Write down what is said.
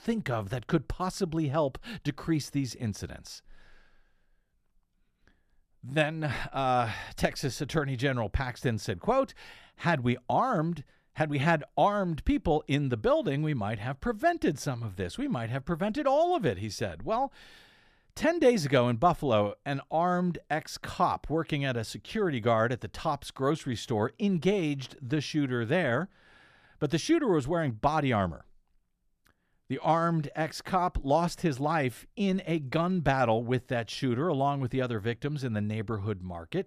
think of that could possibly help decrease these incidents. Then, uh, Texas Attorney General Paxton said, quote, had we armed, had we had armed people in the building, we might have prevented some of this. We might have prevented all of it, he said. Well, 10 days ago in Buffalo, an armed ex-cop working at a security guard at the Tops grocery store engaged the shooter there, but the shooter was wearing body armor. The armed ex-cop lost his life in a gun battle with that shooter along with the other victims in the neighborhood market.